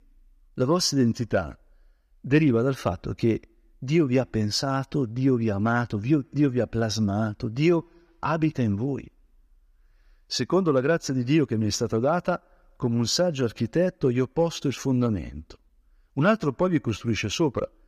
La vostra identità deriva dal fatto che Dio vi ha pensato, Dio vi ha amato, Dio vi ha plasmato, Dio abita in voi. Secondo la grazia di Dio che mi è stata data, come un saggio architetto io ho posto il fondamento. Un altro poi vi costruisce sopra,